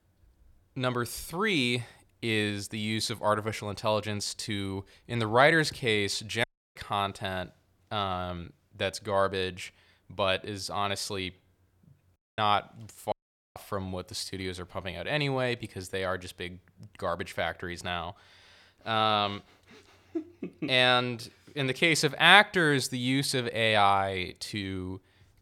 number three is the use of artificial intelligence to, in the writer's case, generate content um, that's garbage, but is honestly. Not far off from what the studios are pumping out anyway because they are just big garbage factories now. Um, and in the case of actors, the use of AI to